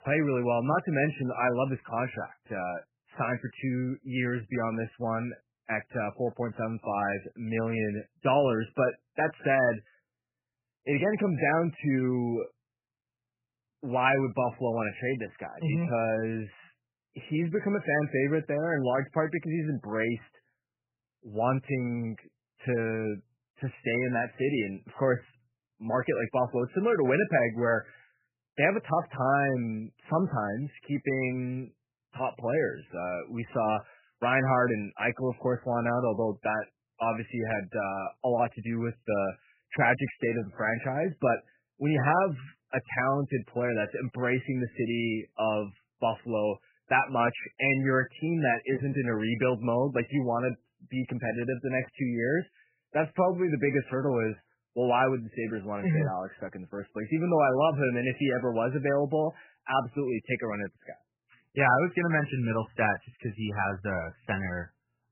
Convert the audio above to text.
really well. Not to mention, I love his contract, uh, signed for two years beyond this one at uh, $4.75 million. But that said, it again comes down to. Why would Buffalo want to trade this guy? Mm-hmm. Because he's become a fan favorite there, in large part because he's embraced wanting to to stay in that city. And of course, market like Buffalo, it's similar to Winnipeg, where they have a tough time sometimes keeping top players. Uh, we saw Reinhardt and Eichel, of course, want out. Although that obviously had uh, a lot to do with the tragic state of the franchise. But when you have a talented player that's embracing the city of Buffalo that much, and you're a team that isn't in a rebuild mode, like you want to be competitive the next two years. That's probably the biggest hurdle is well, why would the Sabres want to trade mm-hmm. Alex stuck in the first place, even though I love him? And if he ever was available, absolutely take a run at this guy. Yeah, I was going to mention middle stat just because he has the center